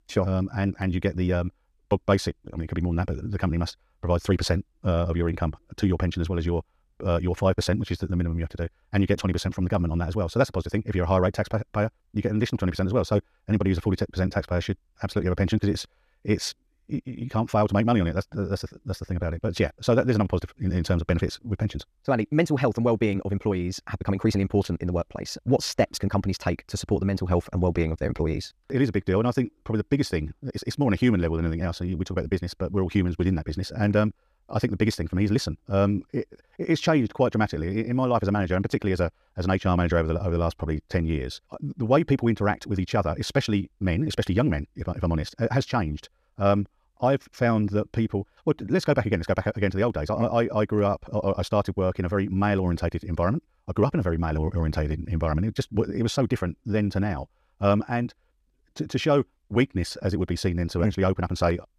sure. Um, and and you get the um, basic. I mean it could be more than that, but the company must provide three uh, percent of your income to your pension as well as your uh, your five percent, which is the, the minimum you have to do. And you get twenty percent from the government on that as well, so that's a positive thing. If you're a higher rate taxpayer, you get an additional twenty percent as well. So anybody who's a forty percent taxpayer should absolutely have a pension because it's it's you, you can't fail to make money on it. That's that's the that's the thing about it. But yeah, so that, there's another positive in, in terms of benefits with pensions. So, Andy, mental health and well-being of employees have become increasingly important in the workplace. What steps can companies take to support the mental health and well-being of their employees? It is a big deal, and I think probably the biggest thing—it's it's more on a human level than anything else. We talk about the business, but we're all humans within that business, and um, I think the biggest thing for me is listen. Um, it, it's changed quite dramatically in my life as a manager, and particularly as a as an HR manager over the over the last probably ten years, the way people interact with each other, especially men, especially young men, if I am honest, has changed. Um, I've found that people. Well, let's go back again. Let's go back again to the old days. I, I, I grew up. I started work in a very male orientated environment. I grew up in a very male orientated environment. It just it was so different then to now, um, and to to show weakness as it would be seen then to mm. actually open up and say